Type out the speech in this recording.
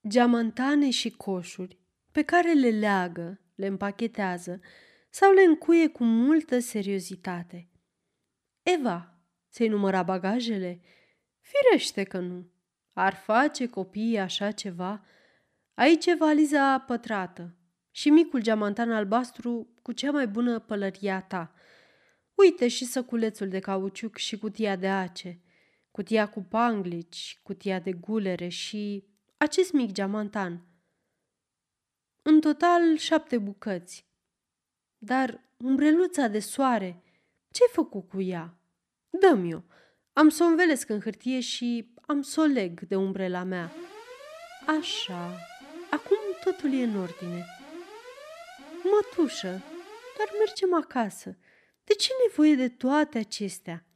geamantane și coșuri, pe care le leagă, le împachetează sau le încuie cu multă seriozitate. Eva, se i număra bagajele? Firește că nu. Ar face copiii așa ceva? Aici e valiza pătrată și micul geamantan albastru cu cea mai bună pălăria ta. Uite și săculețul de cauciuc și cutia de ace, cutia cu panglici, cutia de gulere și acest mic geamantan în total șapte bucăți. Dar umbreluța de soare, ce ai făcut cu ea? Dă-mi-o, am să o învelesc în hârtie și am să o leg de umbrela mea. Așa, acum totul e în ordine. Mătușă, dar mergem acasă. De ce e nevoie de toate acestea?